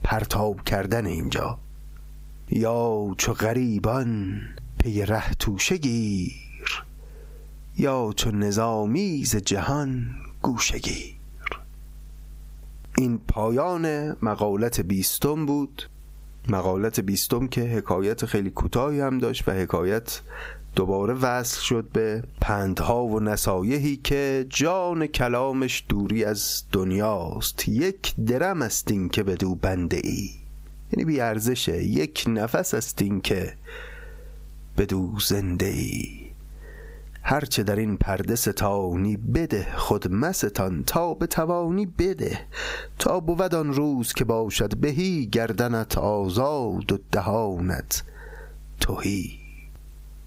پرتاب کردن اینجا یا چو غریبان پی ره توشه گیر یا چو نظامیز ز جهان گوشه گیر این پایان مقالت بیستم بود مقالت بیستم که حکایت خیلی کوتاهی هم داشت و حکایت دوباره وصل شد به پندها و نصایحی که جان کلامش دوری از دنیاست یک درم استین که به دو بنده ای یعنی بی ارزشه یک نفس استین که به دو زنده ای هرچه در این پرده ستانی بده خود مستان تا به توانی بده تا بود آن روز که باشد بهی گردنت آزاد و دهانت توهی